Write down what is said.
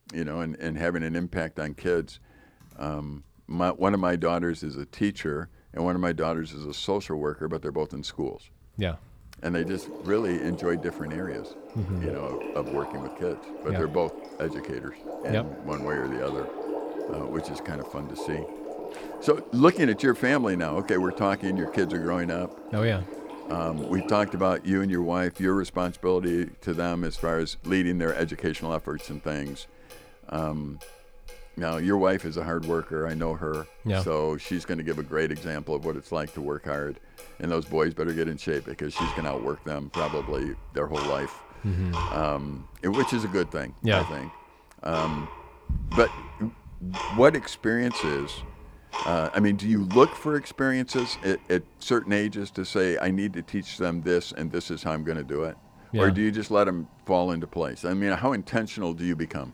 you know, and, and having an impact on kids. Um, my, one of my daughters is a teacher, and one of my daughters is a social worker. But they're both in schools. Yeah, and they just really enjoy different areas, mm-hmm. you know, of, of working with kids. But yep. they're both educators in yep. one way or the other, uh, which is kind of fun to see. So, looking at your family now, okay, we're talking. Your kids are growing up. Oh yeah. Um, we've talked about you and your wife, your responsibility to them as far as leading their educational efforts and things. Um, now, your wife is a hard worker. I know her. Yeah. So she's going to give a great example of what it's like to work hard. And those boys better get in shape because she's going to outwork them probably their whole life, mm-hmm. um, which is a good thing, yeah. I think. Um, but what experiences, uh, I mean, do you look for experiences at, at certain ages to say, I need to teach them this and this is how I'm going to do it? Yeah. Or do you just let them fall into place? I mean, how intentional do you become?